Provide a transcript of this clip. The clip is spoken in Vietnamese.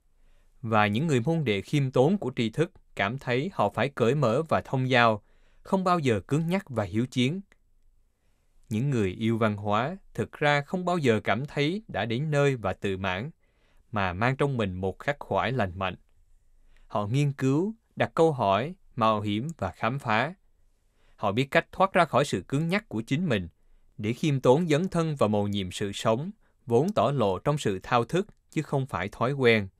và những người môn đệ khiêm tốn của tri thức cảm thấy họ phải cởi mở và thông giao không bao giờ cứng nhắc và hiếu chiến những người yêu văn hóa thực ra không bao giờ cảm thấy đã đến nơi và tự mãn mà mang trong mình một khắc khoải lành mạnh họ nghiên cứu đặt câu hỏi mạo hiểm và khám phá họ biết cách thoát ra khỏi sự cứng nhắc của chính mình để khiêm tốn dấn thân và mầu nhiệm sự sống vốn tỏ lộ trong sự thao thức chứ không phải thói quen